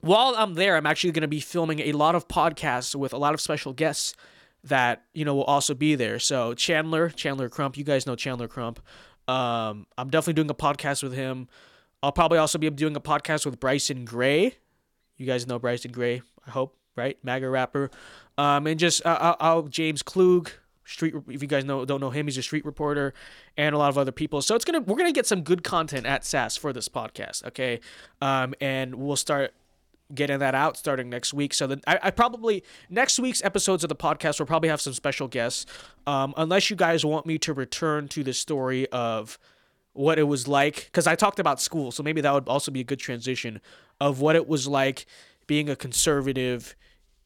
While I'm there, I'm actually going to be filming a lot of podcasts with a lot of special guests that you know will also be there. So Chandler, Chandler Crump, you guys know Chandler Crump. Um, I'm definitely doing a podcast with him. I'll probably also be doing a podcast with Bryson Gray. You guys know Bryson Gray. I hope right, MAGA rapper. Um, and just uh, i James Klug, street. If you guys know, don't know him, he's a street reporter, and a lot of other people. So it's gonna we're gonna get some good content at SAS for this podcast. Okay, um, and we'll start. Getting that out starting next week. So, then I, I probably next week's episodes of the podcast will probably have some special guests. Um, unless you guys want me to return to the story of what it was like, because I talked about school. So, maybe that would also be a good transition of what it was like being a conservative.